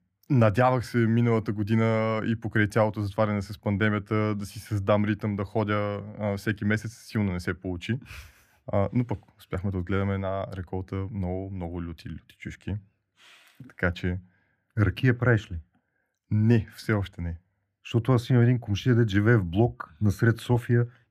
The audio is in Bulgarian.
надявах се миналата година и покрай цялото затваряне с пандемията да си създам ритъм да ходя а, всеки месец. Силно не се получи. А, но пък успяхме да отгледаме на реколта много, много люти люти чушки. Така че. Ракия Не, все още не. Защото аз си имам един комшия да живее в блок насред София